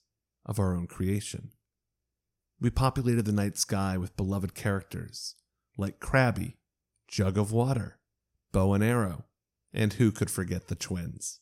of our own creation. We populated the night sky with beloved characters, like Krabby, Jug of Water, Bow and Arrow, and who could forget the twins.